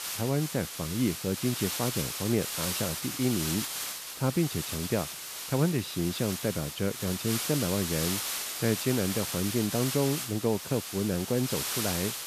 ，台湾在防疫和经济发展方面拿下了第一名。他并且强调，台湾的形象代表着两千三百万人在艰难的环境当中，能够克服难关走出来。